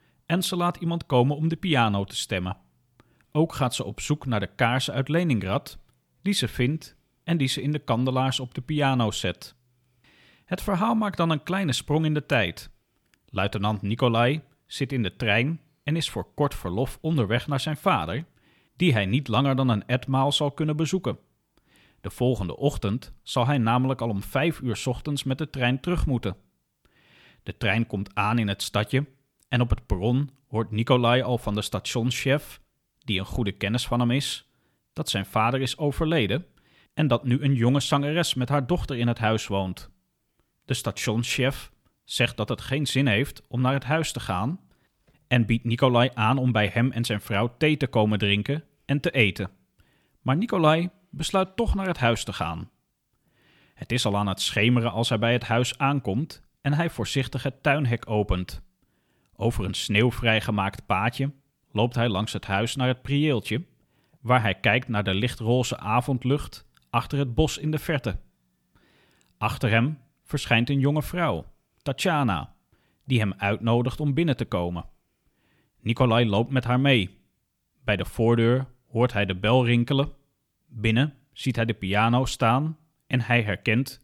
en ze laat iemand komen om de piano te stemmen. Ook gaat ze op zoek naar de kaarsen uit Leningrad die ze vindt en die ze in de kandelaars op de piano zet. Het verhaal maakt dan een kleine sprong in de tijd. Luitenant Nikolai zit in de trein en is voor kort verlof onderweg naar zijn vader, die hij niet langer dan een etmaal zal kunnen bezoeken. De volgende ochtend zal hij namelijk al om vijf uur ochtends met de trein terug moeten. De trein komt aan in het stadje en op het perron hoort Nikolai al van de stationschef, die een goede kennis van hem is, dat zijn vader is overleden en dat nu een jonge zangeres met haar dochter in het huis woont. De stationschef zegt dat het geen zin heeft om naar het huis te gaan en biedt Nikolai aan om bij hem en zijn vrouw thee te komen drinken en te eten. Maar Nikolai besluit toch naar het huis te gaan. Het is al aan het schemeren als hij bij het huis aankomt en hij voorzichtig het tuinhek opent. Over een sneeuwvrij gemaakt paadje loopt hij langs het huis naar het prieeltje waar hij kijkt naar de lichtroze avondlucht achter het bos in de verte. Achter hem... Verschijnt een jonge vrouw, Tatjana, die hem uitnodigt om binnen te komen. Nikolai loopt met haar mee. Bij de voordeur hoort hij de bel rinkelen. Binnen ziet hij de piano staan en hij herkent